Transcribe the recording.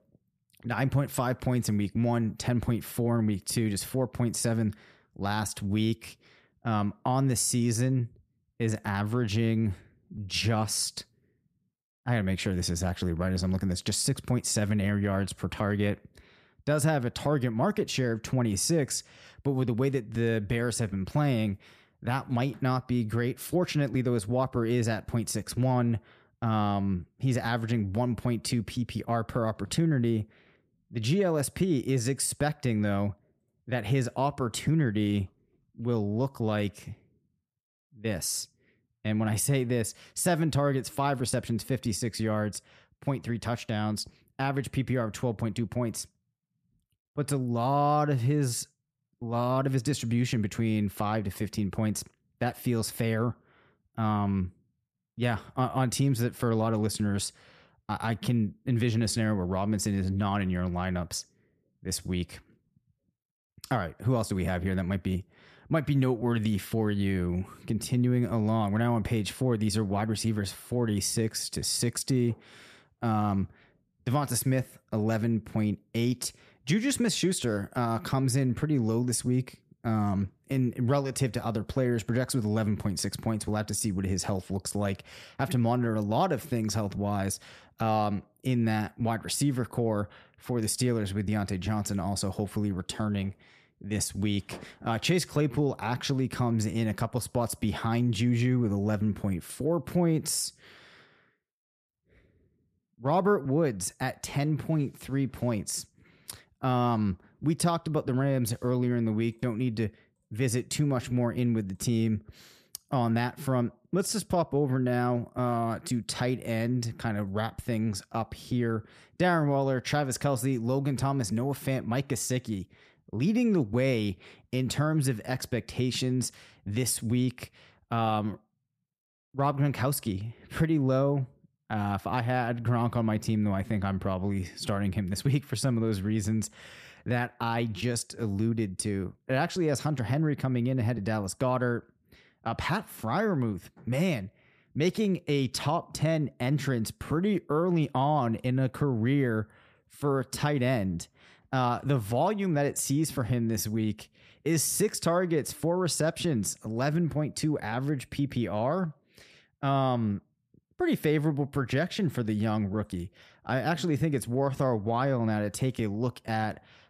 9.5 points in week one 10.4 in week two just 4.7 last week um on the season is averaging just i gotta make sure this is actually right as i'm looking at this just 6.7 air yards per target does have a target market share of 26 but with the way that the bears have been playing that might not be great. Fortunately, though, his Whopper is at 0.61. Um, he's averaging 1.2 PPR per opportunity. The GLSP is expecting, though, that his opportunity will look like this. And when I say this, seven targets, five receptions, 56 yards, 0.3 touchdowns, average PPR of 12.2 points. But a lot of his a lot of his distribution between 5 to 15 points that feels fair um, yeah on, on teams that for a lot of listeners I, I can envision a scenario where robinson is not in your lineups this week all right who else do we have here that might be might be noteworthy for you continuing along we're now on page four these are wide receivers 46 to 60 um, devonta smith 11.8 Juju Smith Schuster uh, comes in pretty low this week, um, in relative to other players. Projects with eleven point six points. We'll have to see what his health looks like. Have to monitor a lot of things health wise um, in that wide receiver core for the Steelers. With Deontay Johnson also hopefully returning this week. Uh, Chase Claypool actually comes in a couple spots behind Juju with eleven point four points. Robert Woods at ten point three points. Um, we talked about the Rams earlier in the week. Don't need to visit too much more in with the team on that front. Let's just pop over now uh to tight end, kind of wrap things up here. Darren Waller, Travis Kelsey, Logan Thomas, Noah Fant, Mike Kosicki leading the way in terms of expectations this week. Um Rob Gronkowski, pretty low. Uh, if I had Gronk on my team, though, I think I'm probably starting him this week for some of those reasons that I just alluded to. It actually has Hunter Henry coming in ahead of Dallas Goddard. Uh Pat Fryermouth, man, making a top 10 entrance pretty early on in a career for a tight end. Uh, the volume that it sees for him this week is six targets, four receptions, eleven point two average PPR. Um Pretty favorable projection for the young rookie. I actually think it's worth our while now to take a look at